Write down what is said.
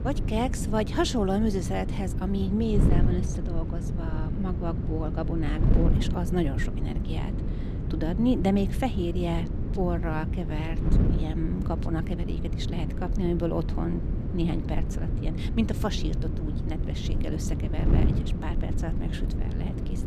vagy keks, vagy hasonló a műzőszerethez, ami mézzel van összedolgozva magvakból, gabonákból, és az nagyon sok energiát tud adni, de még fehérje porral kevert ilyen gabonakeveréket is lehet kapni, amiből otthon néhány perc alatt ilyen, mint a fasírtot úgy nedvességgel összekeverve, egy és pár perc alatt megsütve lehet